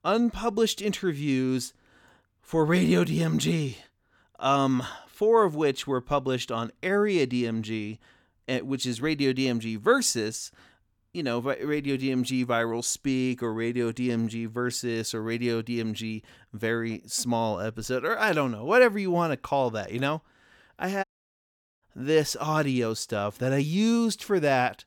unpublished interviews for Radio DMG. Um, four of which were published on Area DMG, which is Radio DMG versus. You know, Radio DMG Viral Speak or Radio DMG Versus or Radio DMG Very Small Episode, or I don't know, whatever you want to call that, you know? I had this audio stuff that I used for that